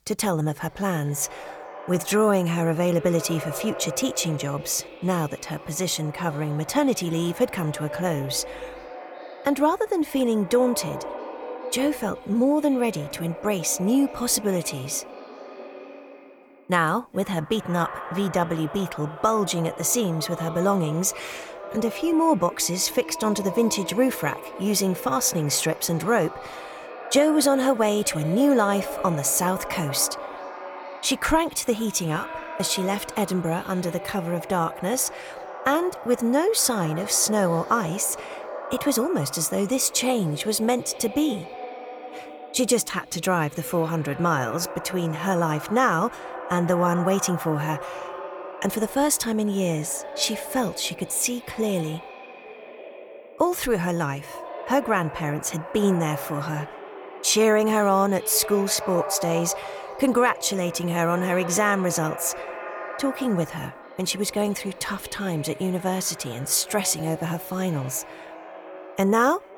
to tell them of her plans, withdrawing her availability for future teaching jobs now that her position covering maternity leave had come to a close. And rather than feeling daunted, Jo felt more than ready to embrace new possibilities. Now, with her beaten up VW Beetle bulging at the seams with her belongings, and a few more boxes fixed onto the vintage roof rack using fastening strips and rope, Jo was on her way to a new life on the south coast. She cranked the heating up as she left Edinburgh under the cover of darkness, and with no sign of snow or ice, it was almost as though this change was meant to be. She just had to drive the 400 miles between her life now and the one waiting for her, and for the first time in years, she felt she could see clearly. All through her life, her grandparents had been there for her, cheering her on at school sports days, congratulating her on her exam results, talking with her when she was going through tough times at university and stressing over her finals. And now,